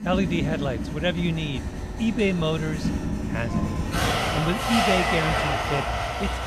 LED headlights, whatever you need, eBay Motors has it. And with eBay Guaranteed Fit, it's